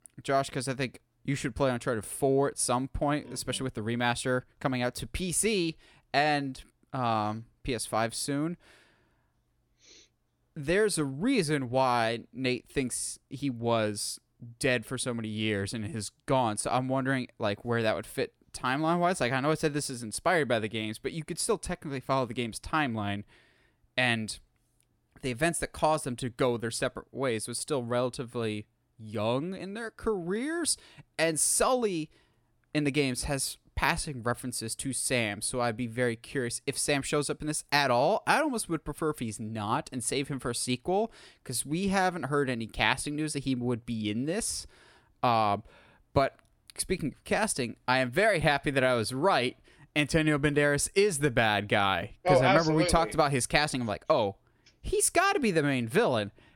Josh because I think. You should play on Uncharted 4 at some point, especially with the remaster coming out to PC and um, PS5 soon. There's a reason why Nate thinks he was dead for so many years and has gone. So I'm wondering, like, where that would fit timeline-wise. Like, I know I said this is inspired by the games, but you could still technically follow the game's timeline and the events that caused them to go their separate ways was still relatively. Young in their careers, and Sully in the games has passing references to Sam. So, I'd be very curious if Sam shows up in this at all. I almost would prefer if he's not and save him for a sequel because we haven't heard any casting news that he would be in this. Um, but speaking of casting, I am very happy that I was right. Antonio Banderas is the bad guy because I remember we talked about his casting. I'm like, oh, he's got to be the main villain.